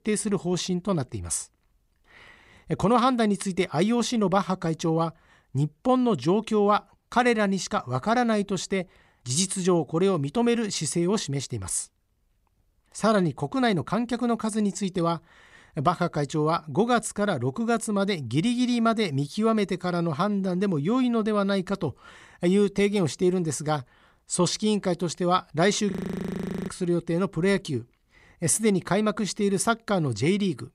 定する方針となっています。この判断について IOC のバッハ会長は、日本の状況は彼らにしかわからないとして、事実上これをを認める姿勢を示していますさらに国内の観客の数についてはバッハ会長は5月から6月までギリギリまで見極めてからの判断でも良いのではないかという提言をしているんですが組織委員会としては来週する予定のプロ野球すでに開幕しているサッカーの J リーグ